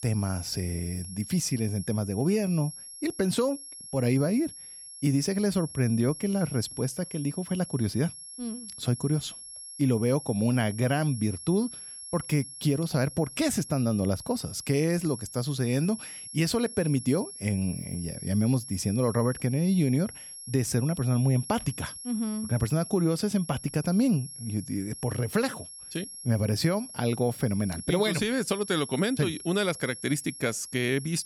eh, difíciles en temas de gobierno y él pensó que por ahí va a ir. Y dice que le sorprendió que la respuesta que él dijo fue la curiosidad. Mm. Soy curioso. Y lo veo como una gran virtud porque quiero saber por qué se están dando las cosas, qué es lo que está sucediendo. Y eso le permitió, en, ya, llamemos diciéndolo Robert Kennedy Jr de ser una persona muy empática. Uh-huh. Porque una persona curiosa es empática también, y, y, por reflejo. Sí. Me pareció algo fenomenal. Pero Inclusive, bueno, sí, solo te lo comento. Sí. Una de las características que he